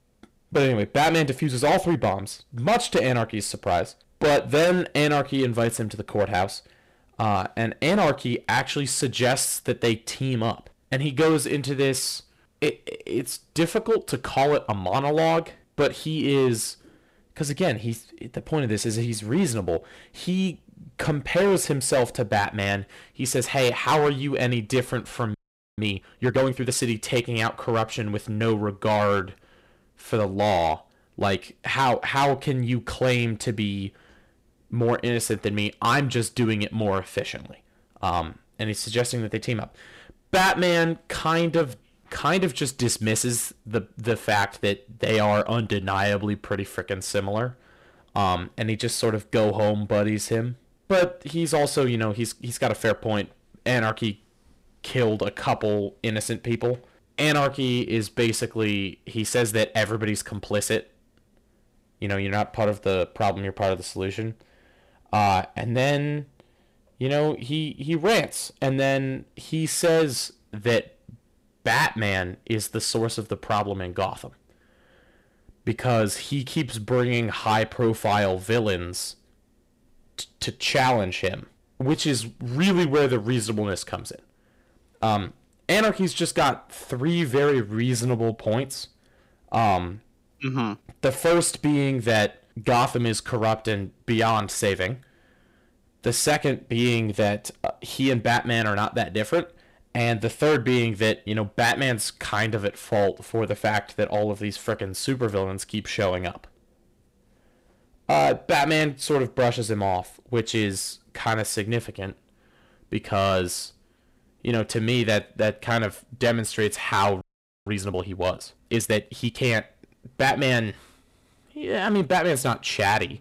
But anyway, Batman defuses all three bombs, much to Anarchy's surprise. But then Anarchy invites him to the courthouse. Uh, and anarchy actually suggests that they team up, and he goes into this. It, it's difficult to call it a monologue, but he is, because again, he's, The point of this is he's reasonable. He compares himself to Batman. He says, "Hey, how are you any different from me? You're going through the city, taking out corruption with no regard for the law. Like how? How can you claim to be?" more innocent than me. I'm just doing it more efficiently. Um, and he's suggesting that they team up. Batman kind of kind of just dismisses the the fact that they are undeniably pretty freaking similar. Um, and he just sort of go home buddies him. But he's also, you know, he's he's got a fair point. Anarchy killed a couple innocent people. Anarchy is basically he says that everybody's complicit. You know, you're not part of the problem, you're part of the solution. Uh, and then you know he he rants and then he says that batman is the source of the problem in gotham because he keeps bringing high profile villains t- to challenge him which is really where the reasonableness comes in um anarchy's just got three very reasonable points um mm-hmm. the first being that Gotham is corrupt and beyond saving. The second being that uh, he and Batman are not that different, and the third being that, you know, Batman's kind of at fault for the fact that all of these freaking supervillains keep showing up. Uh Batman sort of brushes him off, which is kind of significant because you know, to me that that kind of demonstrates how reasonable he was is that he can't Batman yeah, I mean Batman's not chatty